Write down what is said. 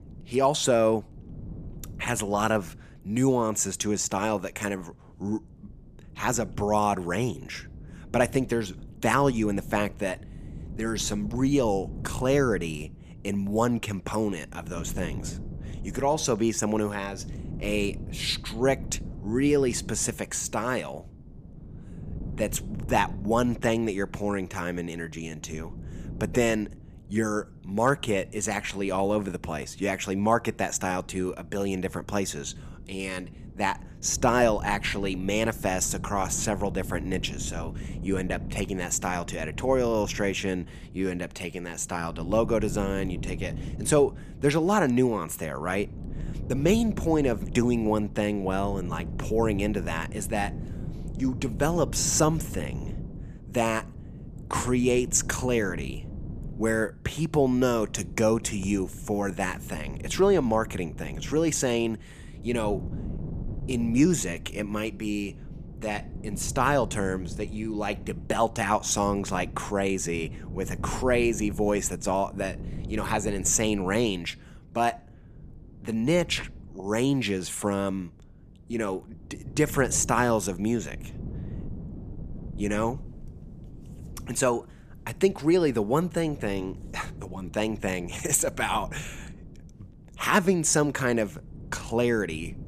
He also has a lot of nuances to his style that kind of r- has a broad range. But I think there's value in the fact that there is some real clarity in one component of those things. You could also be someone who has a strict, really specific style that's that one thing that you're pouring time and energy into. But then your market is actually all over the place. You actually market that style to a billion different places, and that style actually manifests across several different niches. So you end up taking that style to editorial illustration, you end up taking that style to logo design, you take it. And so there's a lot of nuance there, right? The main point of doing one thing well and like pouring into that is that you develop something that creates clarity. Where people know to go to you for that thing. It's really a marketing thing. It's really saying, you know, in music, it might be that in style terms that you like to belt out songs like crazy with a crazy voice that's all that, you know, has an insane range. But the niche ranges from, you know, d- different styles of music, you know? And so, I think really the one thing thing the one thing thing is about having some kind of clarity